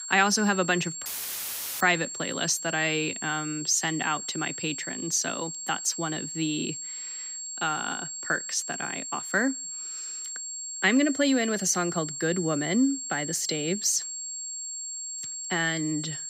I also have a bunch of private playlists that I um, send out to my patrons. So that's one of the. Uh, perks that i offer i'm going to play you in with a song called good woman by the staves and